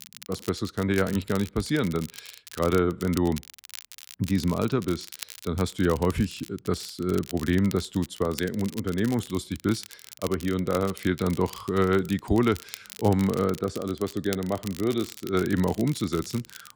was Besseres kann dir ja eigentlich gar nicht passieren. Denn gerade wenn du in diesem Alter bist, dann hast du ja häufig das Problem, dass du zwar sehr unternehmungslustig bist, aber hier und da fehlt dann doch die Kohle, um das alles, was du gerne machen würdest, eben auch umzusetzen.